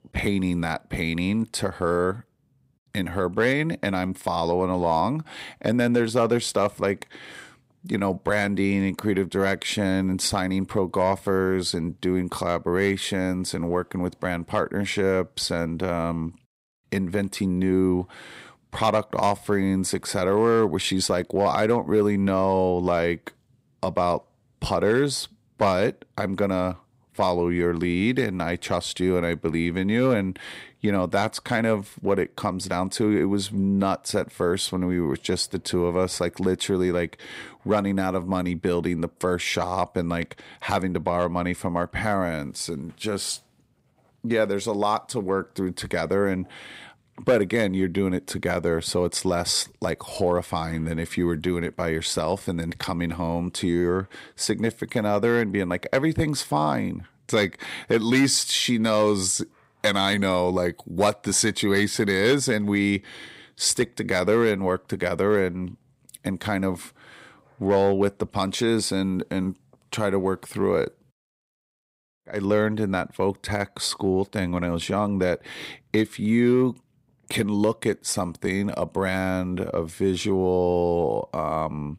painting that painting to her in her brain and i'm following along and then there's other stuff like you know branding and creative direction and signing pro golfers and doing collaborations and working with brand partnerships and um, inventing new product offerings etc where she's like well i don't really know like about Putters, but I'm gonna follow your lead and I trust you and I believe in you. And you know, that's kind of what it comes down to. It was nuts at first when we were just the two of us, like literally, like running out of money building the first shop and like having to borrow money from our parents. And just yeah, there's a lot to work through together. And but again you're doing it together so it's less like horrifying than if you were doing it by yourself and then coming home to your significant other and being like everything's fine it's like at least she knows and i know like what the situation is and we stick together and work together and and kind of roll with the punches and and try to work through it i learned in that folk tech school thing when i was young that if you can look at something, a brand, a visual, um,